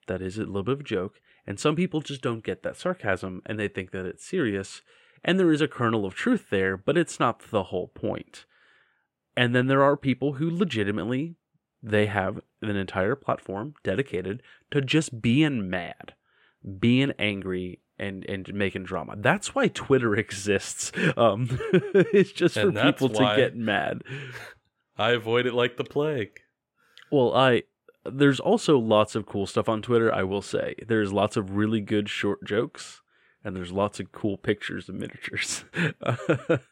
That is a little bit of a joke, and some people just don't get that sarcasm, and they think that it's serious. And there is a kernel of truth there, but it's not the whole point. And then there are people who legitimately, they have an entire platform dedicated to just being mad, being angry and and making drama that's why twitter exists um, it's just and for people to get mad i avoid it like the plague well i there's also lots of cool stuff on twitter i will say there's lots of really good short jokes and there's lots of cool pictures and miniatures